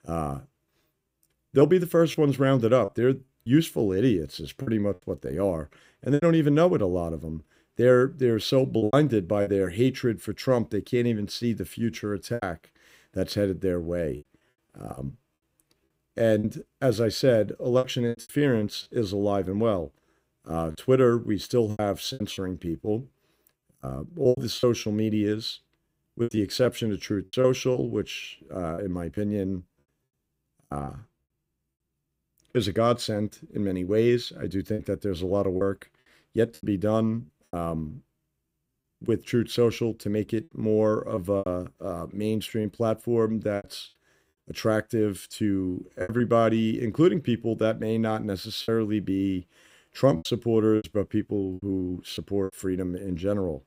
they'll be the first ones rounded up they're useful idiots is pretty much what they are and they don't even know it a lot of them they're they're so blinded by their hatred for trump they can't even see the future attack that's headed their way um and as I said, election interference is alive and well. Uh, Twitter, we still have censoring people. Uh, all the social medias, with the exception of Truth Social, which, uh, in my opinion, uh, is a godsend in many ways. I do think that there's a lot of work yet to be done um, with Truth Social to make it more of a, a mainstream platform that's. Attractive to everybody, including people that may not necessarily be Trump supporters, but people who support freedom in general.